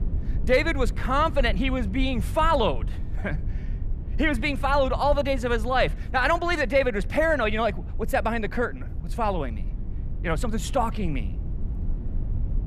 David was confident he was being followed. He was being followed all the days of his life. Now, I don't believe that David was paranoid. You know, like, what's that behind the curtain? What's following me? You know, something's stalking me.